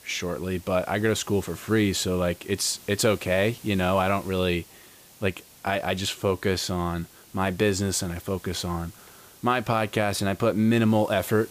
shortly, but I go to school for free. So like it's it's okay, you know. I don't really like I I just focus on my business and I focus on my podcast and I put minimal effort